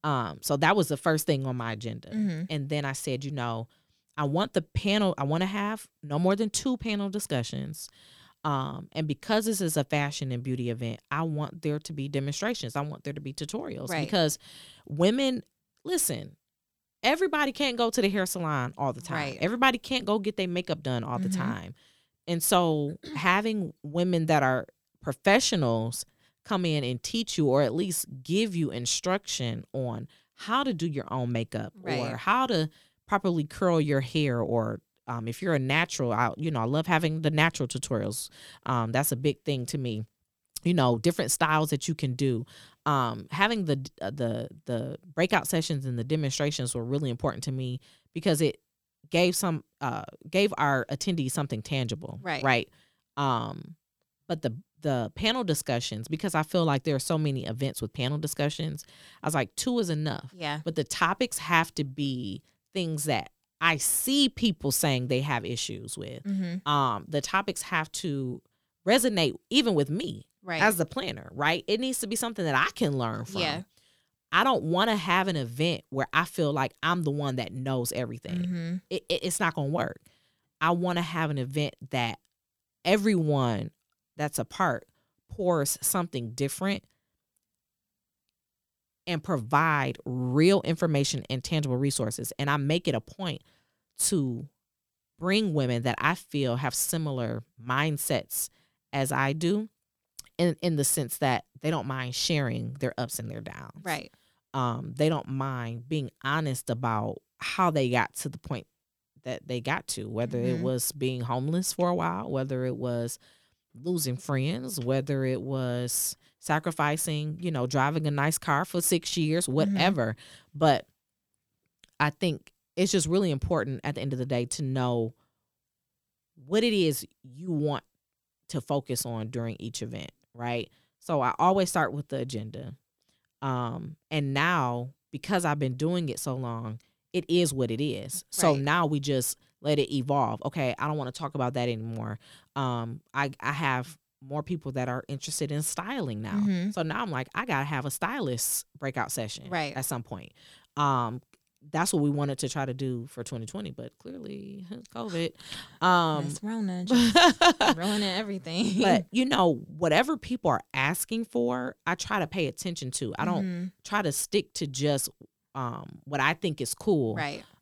Um so that was the first thing on my agenda. Mm-hmm. And then I said, you know, I want the panel, I want to have no more than two panel discussions. Um and because this is a fashion and beauty event, I want there to be demonstrations. I want there to be tutorials right. because women listen, Everybody can't go to the hair salon all the time. Right. Everybody can't go get their makeup done all mm-hmm. the time, and so having women that are professionals come in and teach you, or at least give you instruction on how to do your own makeup, right. or how to properly curl your hair, or um, if you're a natural, I, you know, I love having the natural tutorials. Um, that's a big thing to me. You know, different styles that you can do. Um, having the uh, the the breakout sessions and the demonstrations were really important to me because it gave some uh, gave our attendees something tangible, right? Right. Um, but the the panel discussions because I feel like there are so many events with panel discussions, I was like two is enough. Yeah. But the topics have to be things that I see people saying they have issues with. Mm-hmm. Um, the topics have to resonate even with me. Right. As the planner, right? It needs to be something that I can learn from. Yeah. I don't want to have an event where I feel like I'm the one that knows everything. Mm-hmm. It, it, it's not going to work. I want to have an event that everyone that's a part pours something different and provide real information and tangible resources. And I make it a point to bring women that I feel have similar mindsets as I do. In, in the sense that they don't mind sharing their ups and their downs right um, they don't mind being honest about how they got to the point that they got to whether mm-hmm. it was being homeless for a while whether it was losing friends whether it was sacrificing you know driving a nice car for six years whatever mm-hmm. but i think it's just really important at the end of the day to know what it is you want to focus on during each event Right. So I always start with the agenda. Um, and now because I've been doing it so long, it is what it is. So right. now we just let it evolve. Okay, I don't want to talk about that anymore. Um, I I have more people that are interested in styling now. Mm-hmm. So now I'm like, I gotta have a stylist breakout session right at some point. Um that's what we wanted to try to do for 2020 but clearly covid um that's running, ruining everything but you know whatever people are asking for i try to pay attention to i don't mm-hmm. try to stick to just um, what i think is cool right